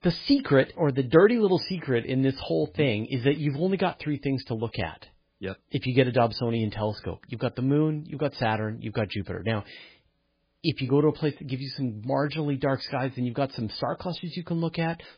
the secret or the dirty little secret in this whole thing is that you've only got three things to look at. Yep. If you get a Dobsonian telescope. You've got the moon, you've got Saturn, you've got Jupiter. Now, if you go to a place that gives you some marginally dark skies, then you've got some star clusters you can look at.